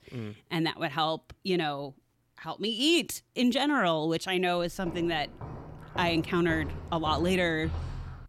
and that would help, you know, help me eat in general, which I know is something that I encountered a lot later